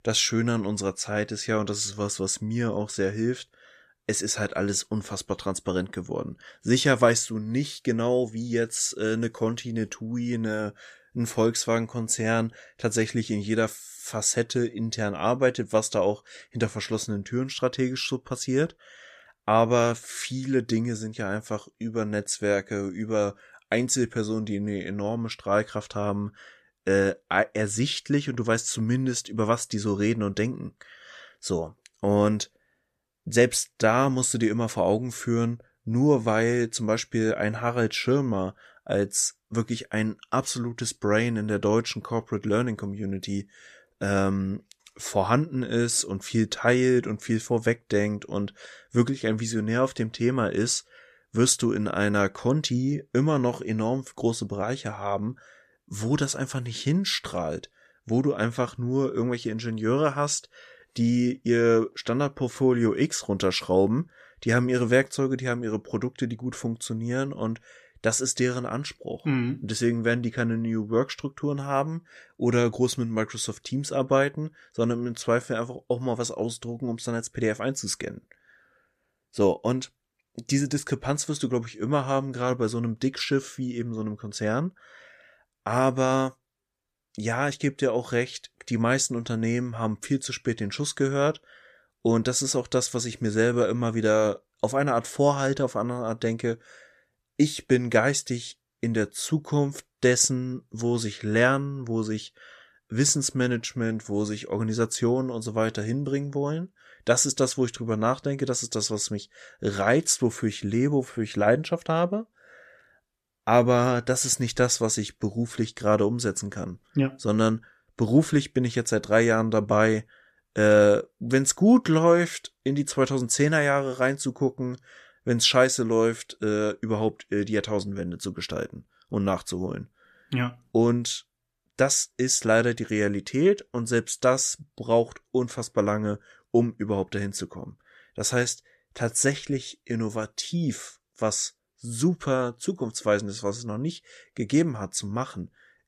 das Schöne an unserer Zeit ist ja, und das ist was, was mir auch sehr hilft. Es ist halt alles unfassbar transparent geworden. Sicher weißt du nicht genau, wie jetzt äh, eine Conti, eine TUI, eine, ein Volkswagen-Konzern tatsächlich in jeder Facette intern arbeitet, was da auch hinter verschlossenen Türen strategisch so passiert. Aber viele Dinge sind ja einfach über Netzwerke, über Einzelpersonen, die eine enorme Strahlkraft haben, äh, ersichtlich und du weißt zumindest, über was die so reden und denken. So und. Selbst da musst du dir immer vor Augen führen, nur weil zum Beispiel ein Harald Schirmer als wirklich ein absolutes Brain in der deutschen Corporate Learning Community ähm, vorhanden ist und viel teilt und viel vorwegdenkt und wirklich ein Visionär auf dem Thema ist, wirst du in einer Conti immer noch enorm große Bereiche haben, wo das einfach nicht hinstrahlt, wo du einfach nur irgendwelche Ingenieure hast, die ihr Standardportfolio X runterschrauben, die haben ihre Werkzeuge, die haben ihre Produkte, die gut funktionieren und das ist deren Anspruch. Mhm. Deswegen werden die keine new Work Strukturen haben oder groß mit Microsoft Teams arbeiten, sondern im Zweifel einfach auch mal was ausdrucken, um es dann als PDF einzuscannen. So und diese Diskrepanz wirst du glaube ich immer haben, gerade bei so einem Dickschiff wie eben so einem Konzern. Aber ja, ich gebe dir auch recht. Die meisten Unternehmen haben viel zu spät den Schuss gehört. Und das ist auch das, was ich mir selber immer wieder auf eine Art vorhalte, auf eine Art denke. Ich bin geistig in der Zukunft dessen, wo sich Lernen, wo sich Wissensmanagement, wo sich Organisationen und so weiter hinbringen wollen. Das ist das, wo ich drüber nachdenke. Das ist das, was mich reizt, wofür ich lebe, wofür ich Leidenschaft habe. Aber das ist nicht das, was ich beruflich gerade umsetzen kann, sondern Beruflich bin ich jetzt seit drei Jahren dabei, wenn es gut läuft, in die 2010er Jahre reinzugucken, wenn es scheiße läuft, überhaupt die Jahrtausendwende zu gestalten und nachzuholen. Ja. Und das ist leider die Realität und selbst das braucht unfassbar lange, um überhaupt dahin zu kommen. Das heißt, tatsächlich innovativ, was super zukunftsweisend ist, was es noch nicht gegeben hat zu machen,